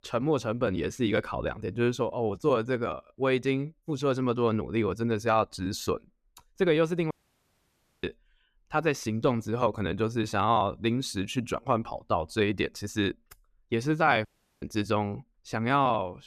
沉默成本也是一个考量点，就是说哦，我做了这个，我已经付出了这么多的努力，我真的是要止损，这个又是另外他在行动之后，可能就是想要临时去转换跑道，这一点其实也是在险之中，想要